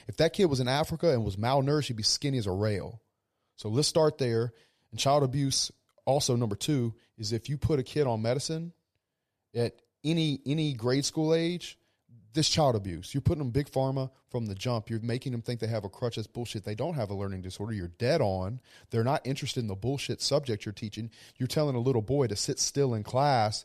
If that kid was in Africa and was malnourished, he'd be skinny as a rail. So let's start there. And child abuse. Also, number two is if you put a kid on medicine at any any grade school age, this child abuse. You're putting them big pharma from the jump. You're making them think they have a crutch. That's bullshit. They don't have a learning disorder. You're dead on. They're not interested in the bullshit subject you're teaching. You're telling a little boy to sit still in class